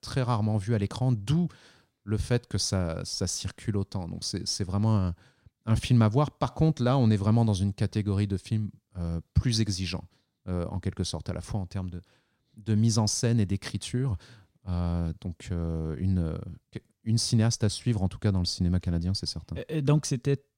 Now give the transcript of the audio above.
très rarement vu à l'écran, d'où le fait que ça, ça circule autant. Donc c'est, c'est vraiment un un film à voir par contre là on est vraiment dans une catégorie de films euh, plus exigeants euh, en quelque sorte à la fois en termes de, de mise en scène et d'écriture euh, donc euh, une, une une cinéaste à suivre, en tout cas dans le cinéma canadien, c'est certain. Euh, donc, c'était euh,